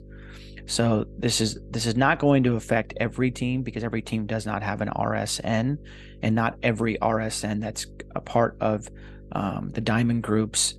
so this is this is not going to affect every team because every team does not have an RSN, and not every RSN that's a part of um, the Diamond Group's